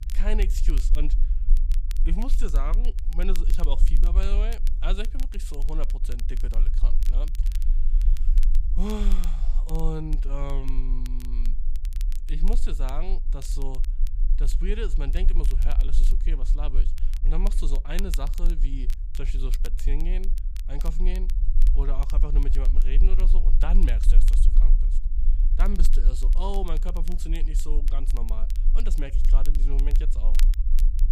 Keine Excuse. Und. Ich muss dir sagen, ich habe auch Fieber, by the way. Also, ich bin wirklich so 100% dicke Dolle krank, ne? Und, ähm, Ich muss dir sagen, dass so. Das Weirde ist, man denkt immer so, hä, alles ist okay, was laber ich? Und dann machst du so eine Sache wie zum Beispiel so spazieren gehen, einkaufen gehen oder auch einfach nur mit jemandem reden oder so und dann merkst du erst, dass du krank bist. Dann bist du erst so, oh, mein Körper funktioniert nicht so ganz normal. Und das merke ich gerade in diesem Moment jetzt auch.